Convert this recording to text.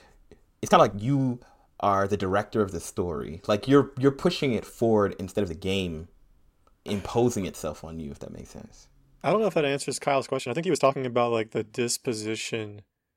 It's kind of like you are the director of the story. Like you're you're pushing it forward instead of the game imposing itself on you if that makes sense. I don't know if that answers Kyle's question. I think he was talking about like the disposition